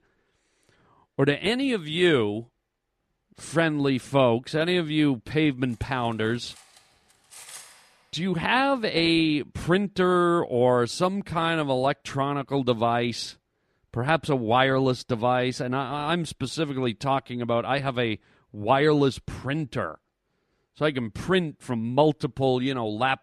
or to any of you? friendly folks any of you pavement pounders do you have a printer or some kind of electronical device perhaps a wireless device and I, i'm specifically talking about i have a wireless printer so i can print from multiple you know